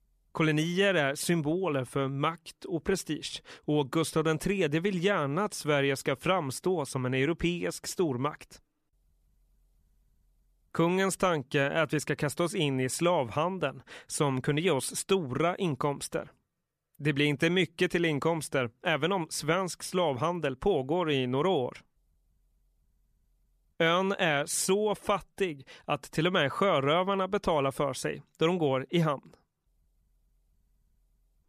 Kolonier är symboler för makt och prestige och Gustav III vill gärna att Sverige ska framstå som en europeisk stormakt. Kungens tanke är att vi ska kasta oss in i slavhandeln som kunde ge oss stora inkomster. Det blir inte mycket till inkomster, även om svensk slavhandel pågår i några år. Ön är så fattig att till och med sjörövarna betalar för sig då de går i hamn